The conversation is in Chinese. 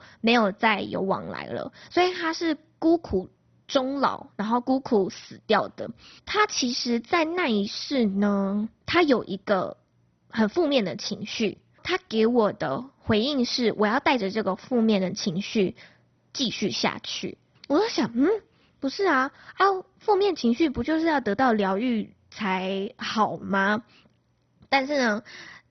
没有再有往来了。所以他是孤苦终老，然后孤苦死掉的。他其实，在那一世呢，他有一个很负面的情绪。他给我的回应是：我要带着这个负面的情绪继续下去。我在想，嗯，不是啊，啊，负面情绪不就是要得到疗愈？才好吗？但是呢